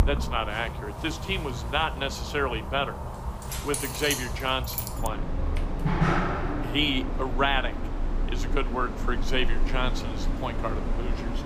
that's not accurate. This team was not necessarily better with Xavier Johnson playing. He erratic is a good word for Xavier Johnson as a point guard of the Hoosiers